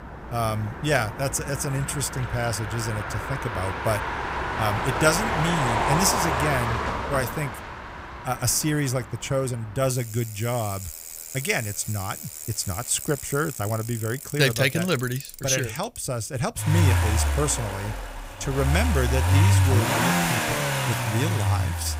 yeah that's a that's an interesting passage isn't it to think about but um it doesn't mean and this is again where i think a series like The Chosen does a good job. Again, it's not it's not scripture. It's I want to be very clear. They've about taken that. liberties, for but sure. it helps us. It helps me at least personally to remember that these were real people with real lives